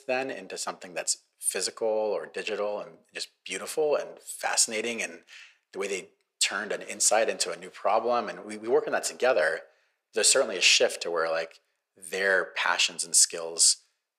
then into something that's physical or digital and just beautiful and fascinating and the way they turned an insight into a new problem and we, we work on that together there's certainly a shift to where like their passions and skills